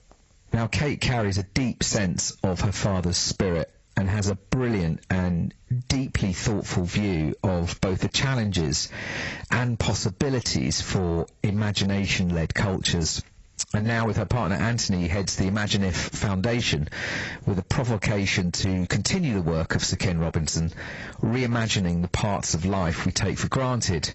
Now, Kate carries a deep sense of her father's spirit and has a brilliant and Deeply thoughtful view of both the challenges and possibilities for imagination led cultures. And now, with her partner Anthony, heads the Imagine if Foundation with a provocation to continue the work of Sir Ken Robinson, reimagining the parts of life we take for granted